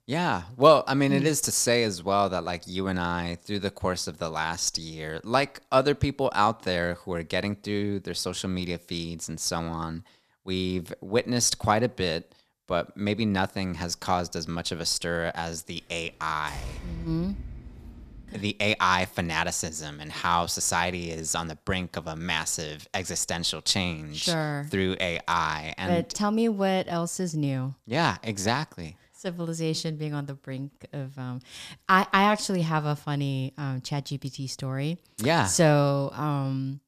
Yeah. Well, I mean, it is to say as well that, like you and I, through the course of the last year, like other people out there who are getting through their social media feeds and so on, we've witnessed quite a bit, but maybe nothing has caused as much of a stir as the AI. Mm hmm the ai fanaticism and how society is on the brink of a massive existential change sure. through ai and but tell me what else is new yeah exactly civilization being on the brink of um, I, I actually have a funny um, chat gpt story yeah so um,